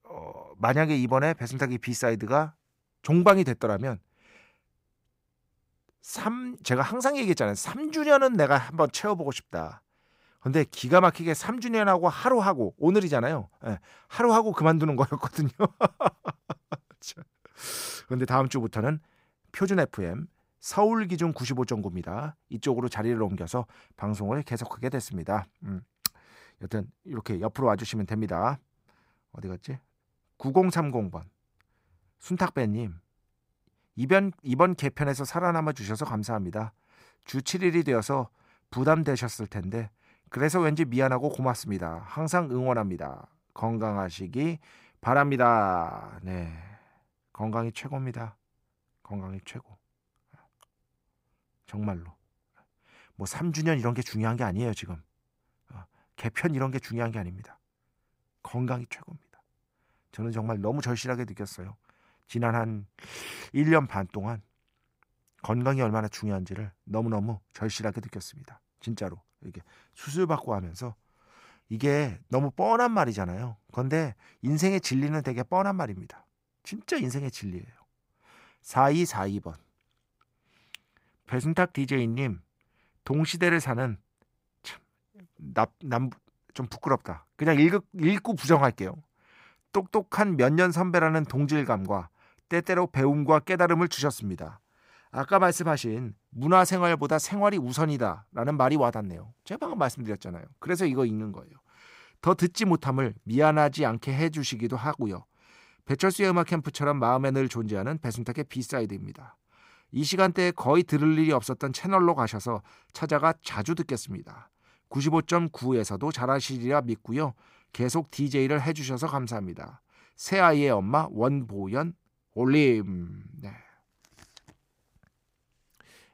어, 만약에 이번에 배승탁기 B사이드가 종방이 됐더라면, 삼, 제가 항상 얘기했잖아요. 3주년은 내가 한번 채워보고 싶다. 근데 기가 막히게 3주년하고 하루하고, 오늘이잖아요. 하루하고 그만두는 거였거든요. 근데 다음 주부터는 표준 FM, 서울 기준 95.9입니다. 이쪽으로 자리를 옮겨서 방송을 계속하게 됐습니다. 음, 여튼 이렇게 옆으로 와주시면 됩니다. 어디 갔지? 9030번. 순탁배님, 이번, 이번 개편에서 살아남아 주셔서 감사합니다. 주 7일이 되어서 부담되셨을 텐데, 그래서 왠지 미안하고 고맙습니다. 항상 응원합니다. 건강하시기 바랍니다. 네. 건강이 최고입니다. 건강이 최고. 정말로. 뭐, 3주년 이런 게 중요한 게 아니에요, 지금. 개편 이런 게 중요한 게 아닙니다. 건강이 최고입니다. 저는 정말 너무 절실하게 느꼈어요. 지난 한 1년 반 동안 건강이 얼마나 중요한지를 너무너무 절실하게 느꼈습니다. 진짜로. 이게 수술 받고 하면서 이게 너무 뻔한 말이잖아요. 그런데 인생의 진리는 되게 뻔한 말입니다. 진짜 인생의 진리예요. 4242번. 배순탁 DJ님, 동시대를 사는, 참, 나, 난좀 부끄럽다. 그냥 읽고 부정할게요. 똑똑한 몇년 선배라는 동질감과 때때로 배움과 깨달음을 주셨습니다. 아까 말씀하신 문화생활보다 생활이 우선이다 라는 말이 와닿네요. 제가 방금 말씀드렸잖아요. 그래서 이거 읽는 거예요. 더 듣지 못함을 미안하지 않게 해주시기도 하고요. 배철수의 음악캠프처럼 마음에 늘 존재하는 배순탁의 B사이드입니다. 이 시간대에 거의 들을 일이 없었던 채널로 가셔서 찾아가 자주 듣겠습니다. 95.9에서도 잘하시리라 믿고요. 계속 DJ를 해주셔서 감사합니다. 새아이의 엄마 원보연 올림. 네.